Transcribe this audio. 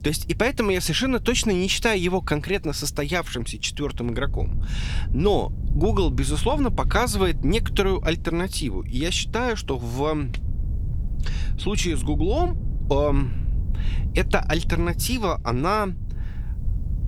То есть, и поэтому я совершенно точно не считаю его конкретно состоявшимся четвертым игроком. Но Google, безусловно, показывает некоторую альтернативу. И я считаю, что в случае с Google эта альтернатива, она